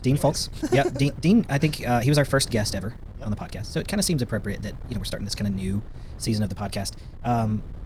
dean folks yeah dean dean i think uh he was our first guest ever yep. on the podcast so it kind of seems appropriate that you know we're starting this kind of new season of the podcast um